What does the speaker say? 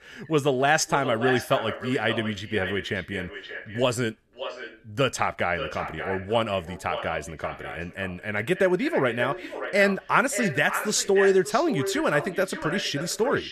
was the last time I really felt like the IWGP Heavyweight Champion wasn't the top guy in the company or one of the top guys in the company and and and I get that with Evil right now and honestly that's the story they're telling you too and I think that's a pretty shitty story